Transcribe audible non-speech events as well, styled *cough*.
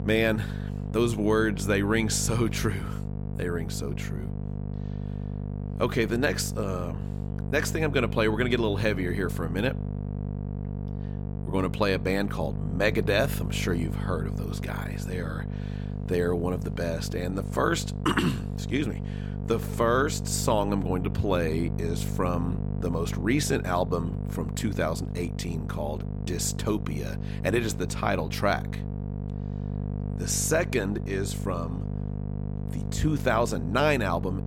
man, those words they ring so true. They ring so true. Okay, the next uh, next thing I'm going to play, we're going to get a little heavier here for a minute. We're going to play a band called Megadeth. I'm sure you've heard of those guys. They are they are one of the best. And the first, *clears throat* excuse me. The first song I'm going to play is from the most recent album from 2018 called Dystopia and it is the title track. The second is from the 2009 album